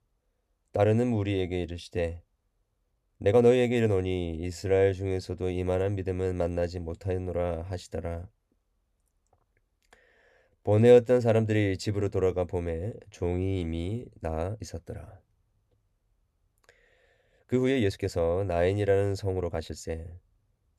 우리에게 이르시되 "내가 너희에게 이르노니 이스라엘 중에서도 이만한 믿음은 만나지 못하였노라" 하시더라.보내었던 사람들이 집으로 돌아가 봄에 종이 이미 나 있었더라.그 후에 예수께서 나인이라는 성으로 가실세